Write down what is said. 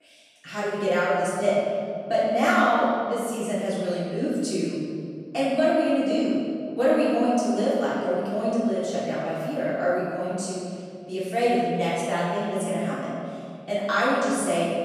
How do we get out of this pit? But now this season has really moved to and what are we going to do? what are we going to live like are we going to live shut down by fear are we going to be afraid of the next bad thing that's going to happen and i would just say